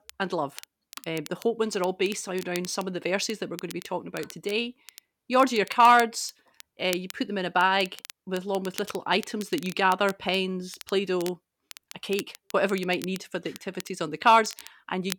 and love. Uh, the hope ones are all based around some of the verses that we're going to be talking about today. You order your cards, uh, you put them in a bag with along with little items that you gather, pens, play-doh, a cake, whatever you might need for the activities on the cards, and you